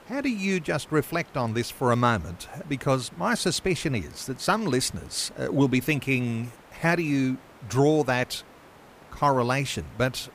How do you just reflect on this for a moment? Because my suspicion is that some listeners will be thinking, how do you draw that correlation? But